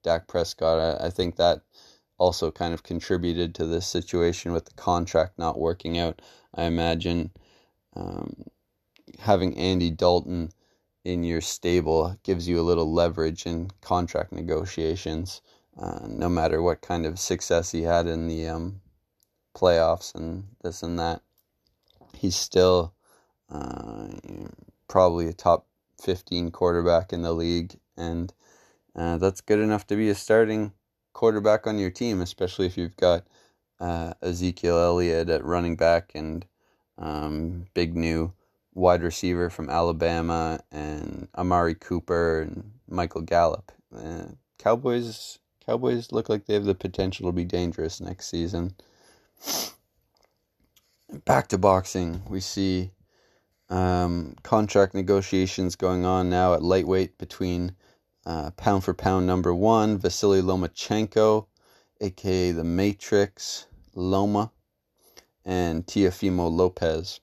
Dak Prescott. I, I think that also kind of contributed to this situation with the contract not working out. I imagine um, having Andy Dalton... In your stable, gives you a little leverage in contract negotiations. Uh, no matter what kind of success he had in the um, playoffs and this and that, he's still uh, probably a top 15 quarterback in the league. And uh, that's good enough to be a starting quarterback on your team, especially if you've got uh, Ezekiel Elliott at running back and um, big new. Wide receiver from Alabama and Amari Cooper and Michael Gallup. Uh, Cowboys Cowboys look like they have the potential to be dangerous next season. Back to boxing. We see um, contract negotiations going on now at Lightweight between uh, pound for pound number one, Vasily Lomachenko, aka the Matrix Loma, and Tiafimo Lopez,